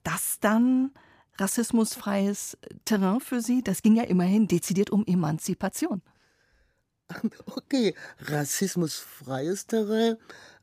das dann rassismusfreies Terrain für sie? Das ging ja immerhin dezidiert um Emanzipation. Okay, rassismusfreies Terrain